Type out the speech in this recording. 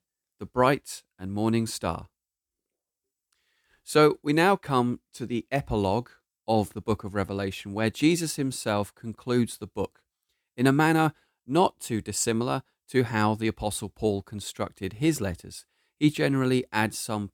the bright and morning star. So, we now come to the epilogue of the book of Revelation, where Jesus himself concludes the book in a manner not too dissimilar. To how the Apostle Paul constructed his letters. He generally adds some